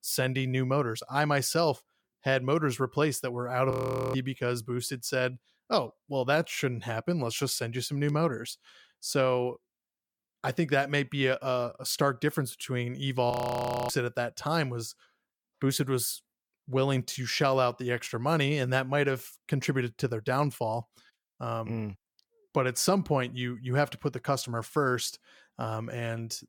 sending new motors. I myself had motors replaced that were out warranty because Boosted said, "Oh, well that shouldn't happen. Let's just send you some new motors." So I think that may be a, a stark difference between Evolve Boosted. At that time, was Boosted was willing to shell out the extra money, and that might have contributed to their downfall. Um, mm. But at some point, you you have to put the customer first, um, and